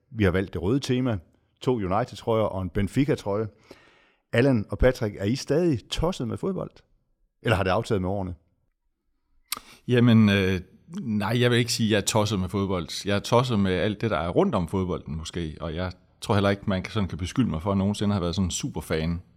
Vi har valgt det røde tema, to United-trøjer og en Benfica-trøje. Allan og Patrick, er I stadig tosset med fodbold? Eller har det aftaget med årene? Jamen, øh Nej, jeg vil ikke sige, at jeg er tosset med fodbold. Jeg er tosset med alt det, der er rundt om fodbolden måske, og jeg tror heller ikke, man kan, sådan kan beskylde mig for, at jeg nogensinde har været sådan en superfan.